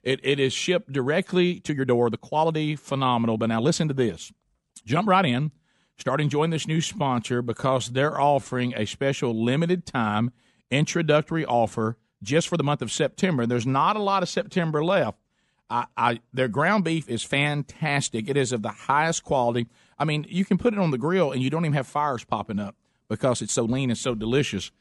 It, it is shipped directly to your door. the quality phenomenal, but now listen to this. Jump right in, start enjoying this new sponsor because they're offering a special limited time introductory offer just for the month of September. There's not a lot of September left. I, I, their ground beef is fantastic. It is of the highest quality. I mean, you can put it on the grill and you don't even have fires popping up because it's so lean and so delicious.